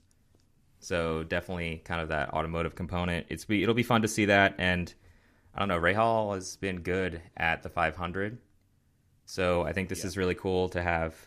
So, definitely, kind of that automotive component. It's it'll be fun to see that. And I don't know, Ray Hall has been good at the 500. So, I think this yeah. is really cool to have